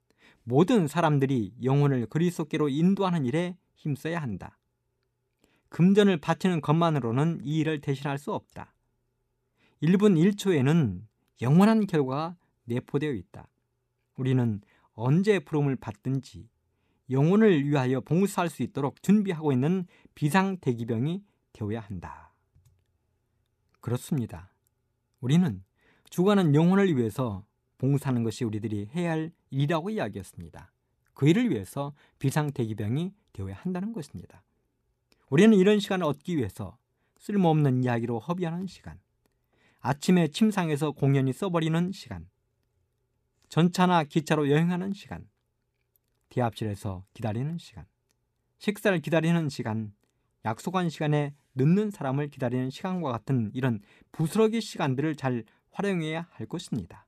모든 사람들이 영혼을 그리스도께로 인도하는 일에 힘써야 한다. 금전을 바치는 것만으로는 이 일을 대신할 수 없다. 1분 1초에는 영원한 결과 내포되어 있다. 우리는 언제 부름을 받든지 영혼을 위하여 봉사할 수 있도록 준비하고 있는 비상대기병이 되어야 한다. 그렇습니다. 우리는 주관은 영혼을 위해서 봉사하는 것이 우리들이 해야 할 일이라고 이야기했습니다. 그 일을 위해서 비상대기병이 되어야 한다는 것입니다. 우리는 이런 시간을 얻기 위해서 쓸모없는 이야기로 허비하는 시간. 아침에 침상에서 공연히 써버리는 시간. 전차나 기차로 여행하는 시간, 대합실에서 기다리는 시간, 식사를 기다리는 시간, 약속한 시간에 늦는 사람을 기다리는 시간과 같은 이런 부스러기 시간들을 잘 활용해야 할 것입니다.